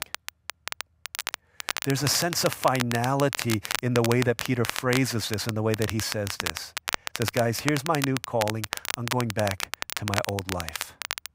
There's a sense of finality in the way that Peter phrases this, in the way that he says this. He says, Guys, here's my new calling. I'm going back to my old life.